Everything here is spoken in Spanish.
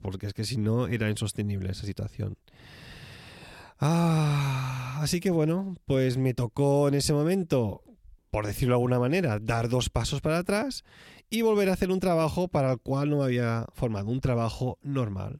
porque es que si no era insostenible esa situación. Ah, así que bueno, pues me tocó en ese momento, por decirlo de alguna manera, dar dos pasos para atrás y volver a hacer un trabajo para el cual no me había formado, un trabajo normal.